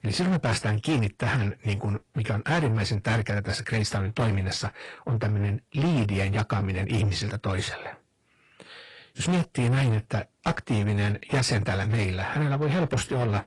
Eli silloin me päästään kiinni tähän, niin kuin mikä on äärimmäisen tärkeää tässä Greystownin toiminnassa, on tämmöinen liidien jakaminen ihmisiltä toiselle. Jos miettii näin, että aktiivinen jäsen täällä meillä, hänellä voi helposti olla